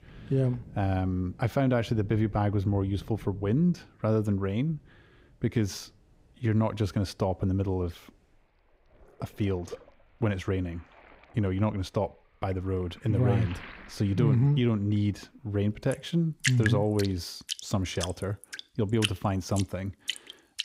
Yeah. um I found actually the bivy bag was more useful for wind rather than rain, because you're not just going to stop in the middle of a field when it's raining. You know, you're not going to stop by the road in the right. rain. So you don't mm-hmm. you don't need rain protection. Mm-hmm. There's always some shelter. You'll be able to find something.